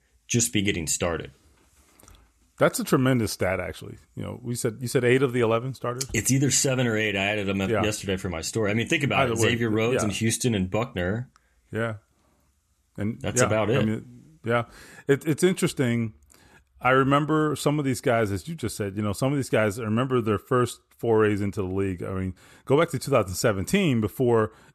just be getting started. That's a tremendous stat, actually. You know, we said you said eight of the eleven starters. It's either seven or eight. I added them up yeah. yesterday for my story. I mean, think about either it. Way, Xavier Rhodes yeah. and Houston and Buckner. Yeah, and that's yeah. about it. I mean, yeah, it, it's interesting. I remember some of these guys, as you just said. You know, some of these guys. I remember their first forays into the league. I mean, go back to 2017 before